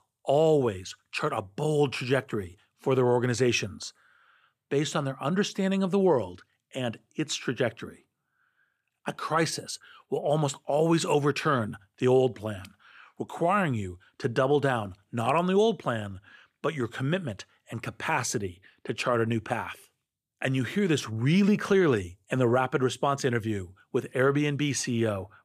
always chart a bold trajectory for their organizations based on their understanding of the world and its trajectory. A crisis will almost always overturn the old plan, requiring you to double down not on the old plan, but your commitment. And capacity to chart a new path. And you hear this really clearly in the rapid response interview with Airbnb CEO